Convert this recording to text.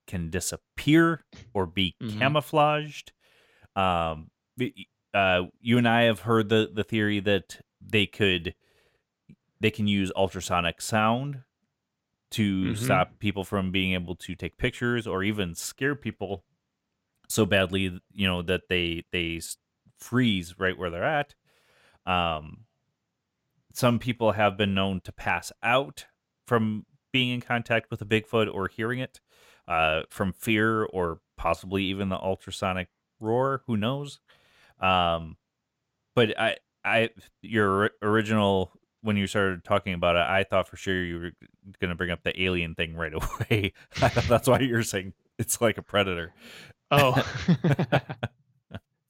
can disappear or be camouflaged mm-hmm. um, uh, you and i have heard the, the theory that they could they can use ultrasonic sound To Mm -hmm. stop people from being able to take pictures or even scare people so badly, you know that they they freeze right where they're at. Um, Some people have been known to pass out from being in contact with a Bigfoot or hearing it uh, from fear or possibly even the ultrasonic roar. Who knows? Um, But I, I, your original. When you started talking about it, I thought for sure you were going to bring up the alien thing right away. I that's why you're saying it's like a predator. Oh,